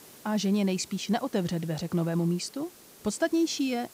a ženě nejspíš neotevře dveře k novému místu? Podstatnější je,